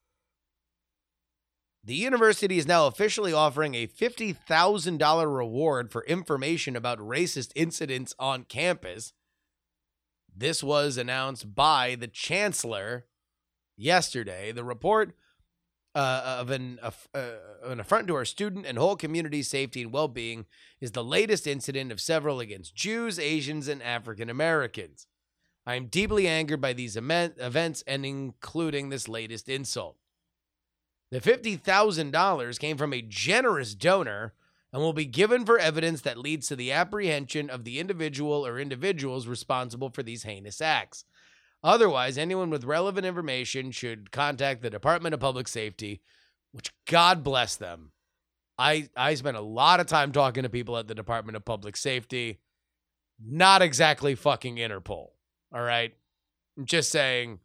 the university is now officially offering a $50000 reward for information about racist incidents on campus this was announced by the chancellor yesterday the report uh, of an, uh, uh, an affront to our student and whole community safety and well-being is the latest incident of several against jews asians and african-americans i am deeply angered by these event events and including this latest insult the fifty thousand dollars came from a generous donor and will be given for evidence that leads to the apprehension of the individual or individuals responsible for these heinous acts. Otherwise, anyone with relevant information should contact the Department of Public Safety. Which God bless them. I I spent a lot of time talking to people at the Department of Public Safety, not exactly fucking Interpol. All right, I'm just saying